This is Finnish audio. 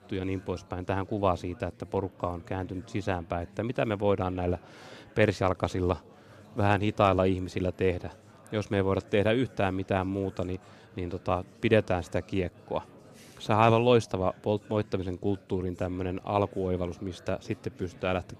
ja niin poispäin, tähän kuvaa siitä, että porukka on kääntynyt sisäänpäin, että mitä me voidaan näillä persialkasilla vähän hitailla ihmisillä tehdä. Jos me ei voida tehdä yhtään mitään muuta, niin, niin tota, pidetään sitä kiekkoa. Se on aivan loistava polt- moittamisen kulttuurin tämmöinen alkuoivallus, mistä sitten pystytään lähteä